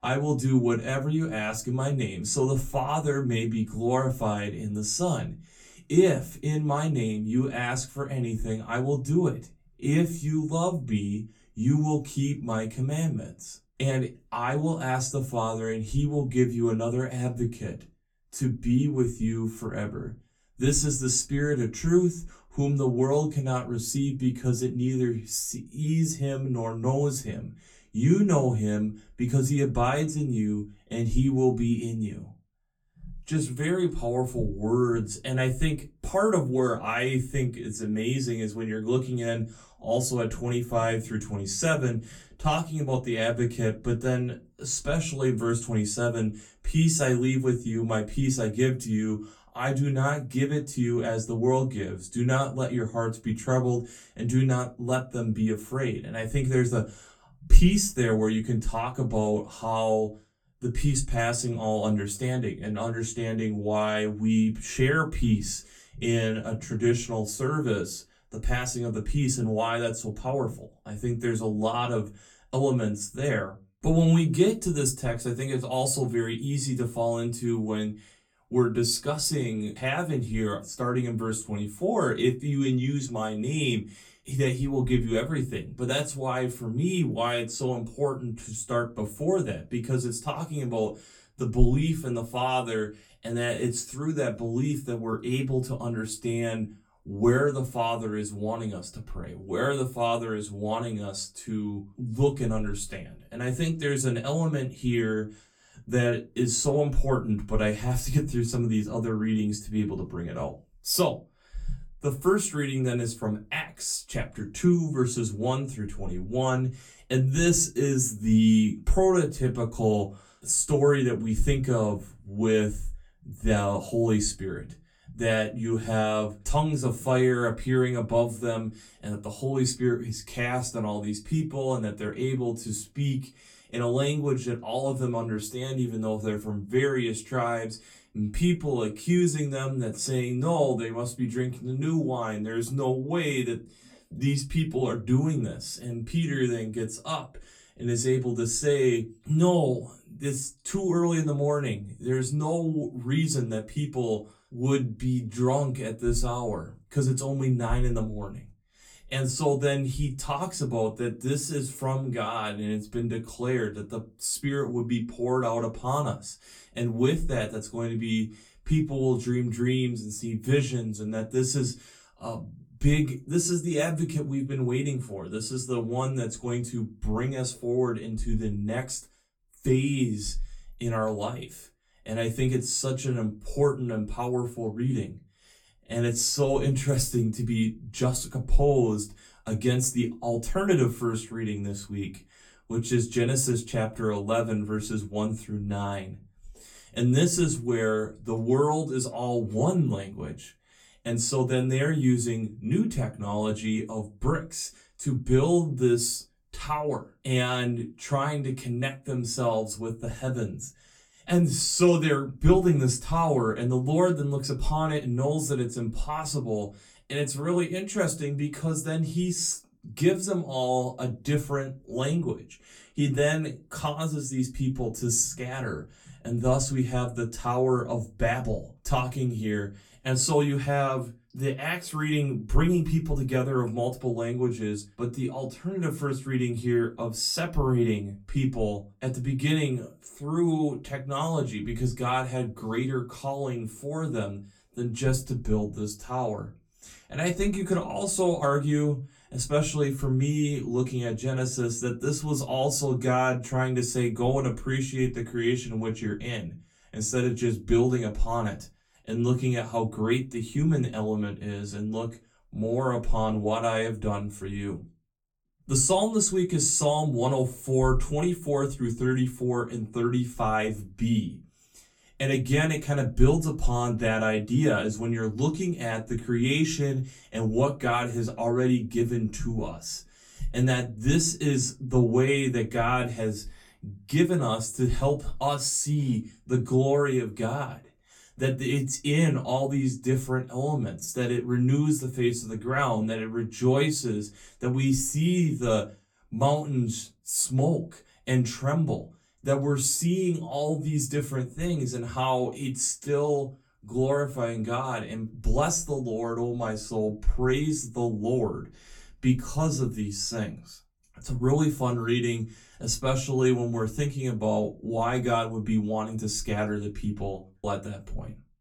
I will do whatever you ask in my name so the Father may be glorified in the Son. If in my name you ask for anything, I will do it. If you love me, you will keep my commandments. And I will ask the Father, and he will give you another advocate to be with you forever. This is the Spirit of truth, whom the world cannot receive because it neither sees him nor knows him. You know him because he abides in you, and he will be in you. Just very powerful words. And I think part of where I think is amazing is when you're looking in also at 25 through 27, talking about the advocate, but then especially in verse 27, peace I leave with you. My peace I give to you. I do not give it to you as the world gives. Do not let your hearts be troubled and do not let them be afraid. And I think there's a piece there where you can talk about how the peace passing all understanding and understanding why we share peace in a traditional service, the passing of the peace, and why that's so powerful. I think there's a lot of elements there. But when we get to this text, I think it's also very easy to fall into when we're discussing having here starting in verse 24 if you and use my name that he will give you everything but that's why for me why it's so important to start before that because it's talking about the belief in the father and that it's through that belief that we're able to understand where the father is wanting us to pray where the father is wanting us to look and understand and i think there's an element here that is so important, but I have to get through some of these other readings to be able to bring it out. So, the first reading then is from Acts chapter 2, verses 1 through 21, and this is the prototypical story that we think of with the Holy Spirit that you have tongues of fire appearing above them and that the Holy Spirit is cast on all these people and that they're able to speak in a language that all of them understand, even though they're from various tribes and people accusing them that saying, no, they must be drinking the new wine. There's no way that these people are doing this. And Peter then gets up and is able to say, no, this too early in the morning. There's no reason that people would be drunk at this hour because it's only nine in the morning. And so then he talks about that this is from God and it's been declared that the spirit would be poured out upon us. And with that, that's going to be people will dream dreams and see visions and that this is a big, this is the advocate we've been waiting for. This is the one that's going to bring us forward into the next phase in our life. And I think it's such an important and powerful reading. And it's so interesting to be just opposed against the alternative first reading this week, which is Genesis chapter 11, verses 1 through 9. And this is where the world is all one language. And so then they're using new technology of bricks to build this tower and trying to connect themselves with the heavens. And so they're building this tower, and the Lord then looks upon it and knows that it's impossible. And it's really interesting because then he gives them all a different language. He then causes these people to scatter, and thus we have the Tower of Babel talking here. And so you have the Acts reading bringing people together of multiple languages, but the alternative first reading here of separating people at the beginning through technology because god had greater calling for them than just to build this tower and i think you could also argue especially for me looking at genesis that this was also god trying to say go and appreciate the creation in which you're in instead of just building upon it and looking at how great the human element is and look more upon what i have done for you the Psalm this week is Psalm 104, 24 through 34 and 35b. And again, it kind of builds upon that idea is when you're looking at the creation and what God has already given to us and that this is the way that God has given us to help us see the glory of God. That it's in all these different elements, that it renews the face of the ground, that it rejoices, that we see the mountains smoke and tremble, that we're seeing all these different things and how it's still glorifying God and bless the Lord, oh my soul, praise the Lord because of these things. It's a really fun reading, especially when we're thinking about why God would be wanting to scatter the people at that point,